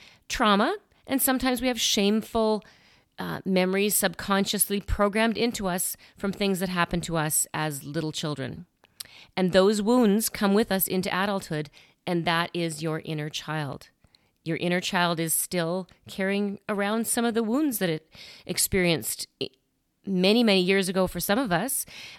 trauma and sometimes we have shameful uh, memories subconsciously programmed into us from things that happened to us as little children. And those wounds come with us into adulthood, and that is your inner child. Your inner child is still carrying around some of the wounds that it experienced many, many years ago for some of us,